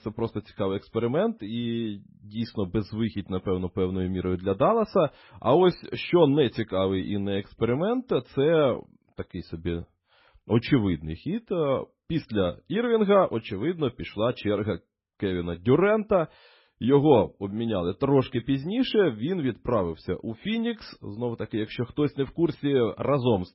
просто цікавий експеримент, і дійсно безвихідь, напевно, певною мірою для Даласа. А ось що не цікавий і не експеримент, це такий собі очевидний хід. Після Ірвінга, очевидно, пішла черга Кевіна Дюрента. Його обміняли трошки пізніше, він відправився у Фінікс. Знову таки, якщо хтось не в курсі, разом з